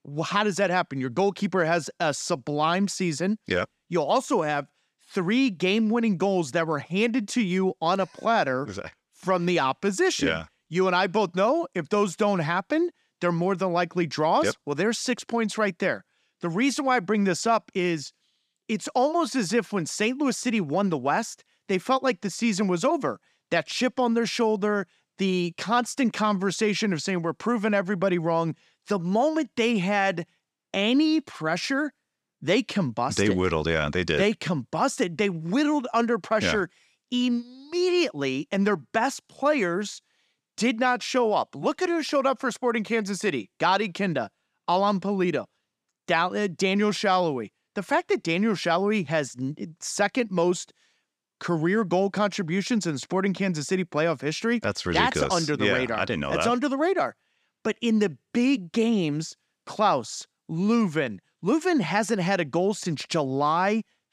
well, how does that happen your goalkeeper has a sublime season yeah you also have three game-winning goals that were handed to you on a platter from the opposition yeah. you and i both know if those don't happen they're more than likely draws yep. well there's six points right there the reason why i bring this up is it's almost as if when st louis city won the west they felt like the season was over. That chip on their shoulder, the constant conversation of saying we're proving everybody wrong. The moment they had any pressure, they combusted. They whittled, yeah, they did. They combusted. They whittled under pressure yeah. immediately and their best players did not show up. Look at who showed up for sport in Kansas City. Gadi Kinda, Alan Daniel Shallowy. The fact that Daniel Shallowy has second most Career goal contributions in sporting Kansas City playoff history. That's ridiculous. That's under the yeah, radar. I didn't know that's that. That's under the radar. But in the big games, Klaus, Leuven, Leuven hasn't had a goal since July